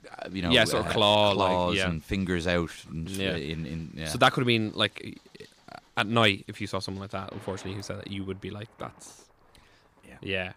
you know, yes, uh, claw, like, yeah, sort of claws and fingers out, and yeah. In, in, yeah. so that could have been like at night. If you saw someone like that, unfortunately, you said that you would be like, "That's yeah, yeah."